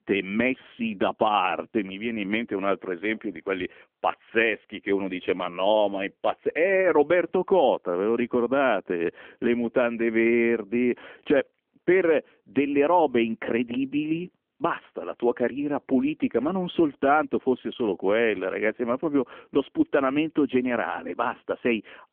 messi da parte. Mi viene in mente un altro esempio di quelli... Pazzeschi, che uno dice ma no, ma è pazzesco, eh, Roberto cotta ve lo ricordate, le mutande verdi, cioè, per delle robe incredibili. Basta la tua carriera politica, ma non soltanto fosse solo quella, ragazzi, ma proprio lo sputtanamento generale. Basta, sei